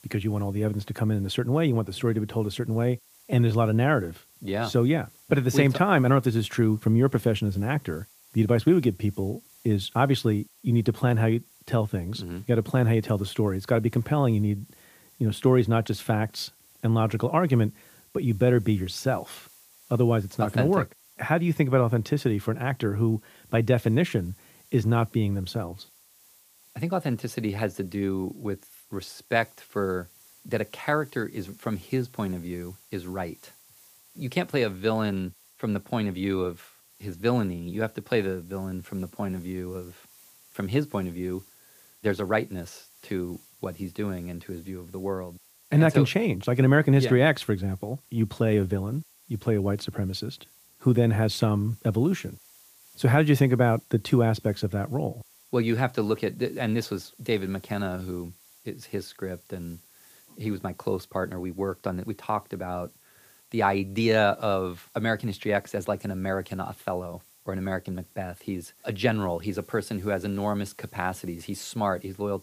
because you want all the evidence to come in in a certain way. You want the story to be told a certain way. And there's a lot of narrative. Yeah. So, yeah. But at the we same t- time, I don't know if this is true from your profession as an actor, the advice we would give people is obviously you need to plan how you tell things mm-hmm. you got to plan how you tell the story it's got to be compelling you need you know stories not just facts and logical argument but you better be yourself otherwise it's Authentic. not going to work how do you think about authenticity for an actor who by definition is not being themselves i think authenticity has to do with respect for that a character is from his point of view is right you can't play a villain from the point of view of his villainy you have to play the villain from the point of view of from his point of view there's a rightness to what he's doing and to his view of the world and, and that so, can change like in american history yeah. x for example you play a villain you play a white supremacist who then has some evolution so how did you think about the two aspects of that role well you have to look at th- and this was david mckenna who is his script and he was my close partner we worked on it we talked about the idea of american history x as like an american othello or an american macbeth he's a general he's a person who has enormous capacities he's smart he's loyal